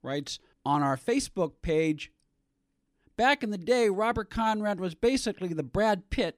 writes on our Facebook page Back in the day, Robert Conrad was basically the Brad Pitt